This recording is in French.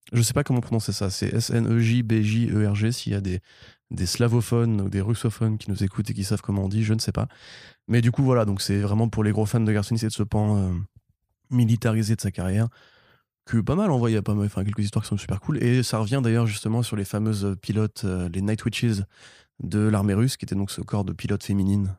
Je ne sais pas comment prononcer ça. C'est S-N-E-J-B-J-E-R-G. S'il y a des, des slavophones, ou des russophones qui nous écoutent et qui savent comment on dit, je ne sais pas. Mais du coup, voilà. Donc, c'est vraiment pour les gros fans de Garçonniss et de ce pan euh, militarisé de sa carrière, que pas mal envoyé à pas mal. Enfin, quelques histoires qui sont super cool. Et ça revient d'ailleurs justement sur les fameuses pilotes, euh, les Night Witches de l'armée russe, qui étaient donc ce corps de pilotes féminines